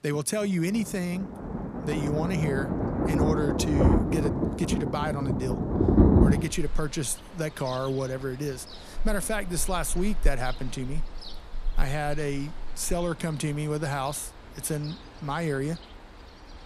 They will tell you anything that you want to hear in order to get a get you to buy it on a deal or to get you to purchase that car or whatever it is matter of fact this last week that happened to me i had a seller come to me with a house it's in my area